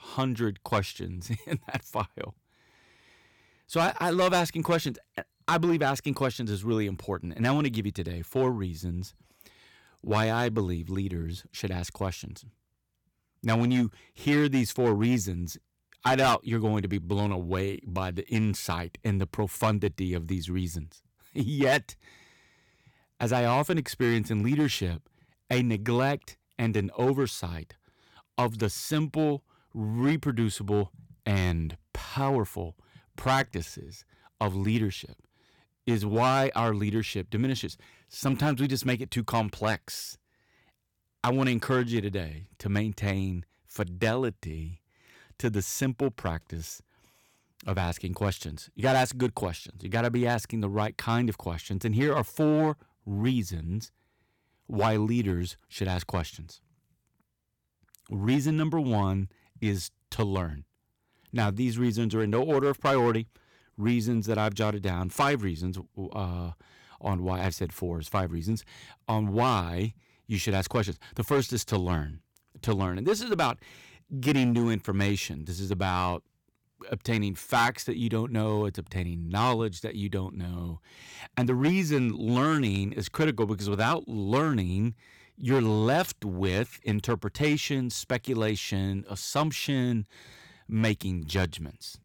hundred questions in that file. So I, I love asking questions. I believe asking questions is really important, and I want to give you today four reasons why I believe leaders should ask questions. Now when you hear these four reasons, I doubt you're going to be blown away by the insight and the profundity of these reasons. Yet, as I often experience in leadership, A neglect and an oversight of the simple, reproducible, and powerful practices of leadership is why our leadership diminishes. Sometimes we just make it too complex. I wanna encourage you today to maintain fidelity to the simple practice of asking questions. You gotta ask good questions, you gotta be asking the right kind of questions. And here are four reasons. Why leaders should ask questions. Reason number one is to learn. Now, these reasons are in no order of priority. Reasons that I've jotted down five reasons uh, on why I've said four is five reasons on why you should ask questions. The first is to learn, to learn. And this is about getting new information. This is about obtaining facts that you don't know it's obtaining knowledge that you don't know and the reason learning is critical because without learning you're left with interpretation speculation assumption making judgments